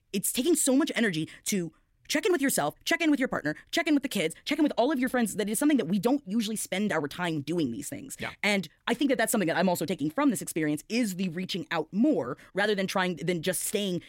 it's taking so much energy to check in with yourself check in with your partner check in with the kids check in with all of your friends that it is something that we don't usually spend our time doing these things yeah and I think that that's something that I'm also taking from this experience is the reaching out more rather than trying, than just staying